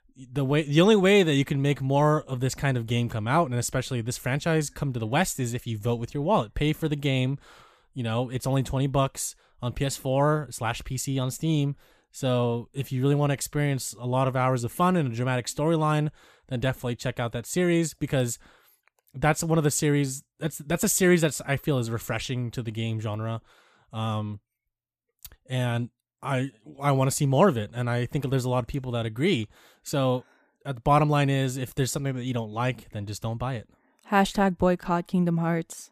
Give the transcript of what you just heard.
the way the only way that you can make more of this kind of game come out and especially this franchise come to the West is if you vote with your wallet. Pay for the game. You know, it's only twenty bucks on PS4 slash PC on Steam. So if you really want to experience a lot of hours of fun and a dramatic storyline, then definitely check out that series because that's one of the series that's that's a series that's I feel is refreshing to the game genre. Um and I I want to see more of it, and I think there's a lot of people that agree. So, at the bottom line is, if there's something that you don't like, then just don't buy it. Hashtag boycott Kingdom Hearts.